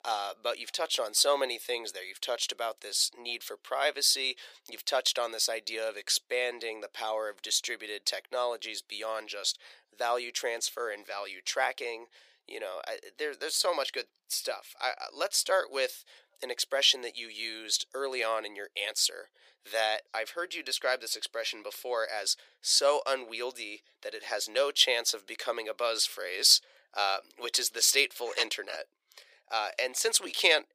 Uh, but you've touched on so many things there. You've touched about this need for privacy. You've touched on this idea of expanding the power of distributed technologies beyond just value transfer and value tracking. You know, I, there, there's so much good stuff. I, let's start with an expression that you used early on in your answer that i've heard you describe this expression before as so unwieldy that it has no chance of becoming a buzz phrase uh, which is the stateful internet uh, and since we can't